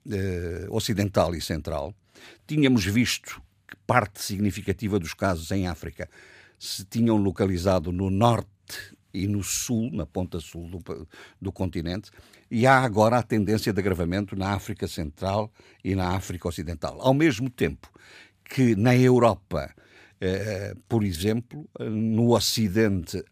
Ocidental e Central tínhamos visto parte significativa dos casos em África se tinham localizado no norte e no sul, na ponta sul do, do continente e há agora a tendência de agravamento na África Central e na África Ocidental. Ao mesmo tempo que na Europa, eh, por exemplo, no Ocidente